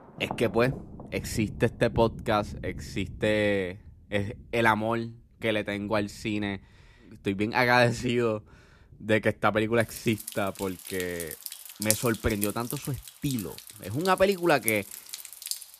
es que pues. Existe este podcast, existe el amor que le tengo al cine. Estoy bien agradecido de que esta película exista porque me sorprendió tanto su estilo. Es una película que